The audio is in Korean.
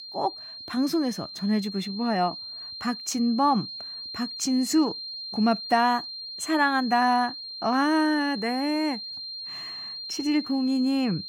꼭 방송에서 전해주고 싶어요. 박진범, 박진수, 고맙다, 사랑한다. 와, 네. 7102님.